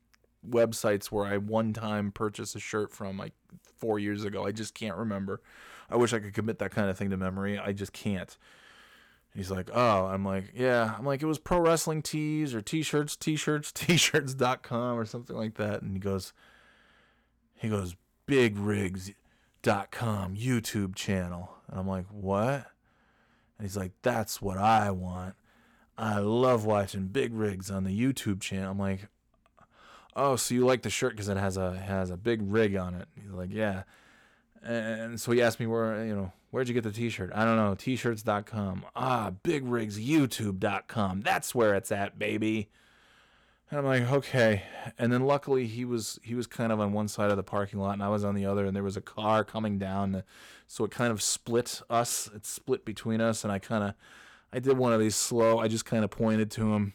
websites where I one time purchased a shirt from like four years ago. I just can't remember. I wish I could commit that kind of thing to memory. I just can't." He's like, oh, I'm like, yeah. I'm like, it was pro wrestling tees or t shirts, t shirts, t shirts.com or something like that. And he goes, he goes, big com YouTube channel. And I'm like, what? And he's like, that's what I want. I love watching big rigs on the YouTube channel. I'm like, oh, so you like the shirt because it, it has a big rig on it? He's like, yeah. And so he asked me where you know where'd you get the t-shirt I don't know t-shirts.com ah big rigs youtube.com That's where it's at baby. And I'm like, okay and then luckily he was he was kind of on one side of the parking lot and I was on the other and there was a car coming down so it kind of split us it split between us and I kind of I did one of these slow. I just kind of pointed to him